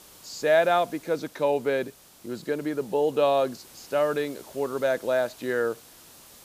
Sat out because of COVID. He was going to be the Bulldogs starting quarterback last year.